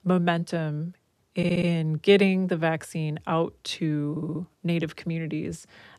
momentum in getting the vaccine out to Native communities